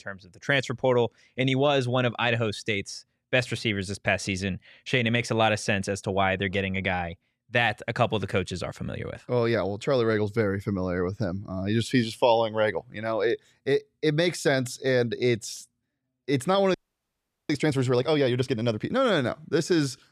of the transfer portal, and he was one of Idaho State's best receivers this past season. Shane, it makes a lot of sense as to why they're getting a guy that a couple of the coaches are familiar with. Oh yeah, well Charlie Regal's very familiar with him. Uh, he just he's just following Regal. You know, it it it makes sense, and it's it's not one of these transfers where, you're like, oh yeah, you're just getting another piece. No, no, no. This is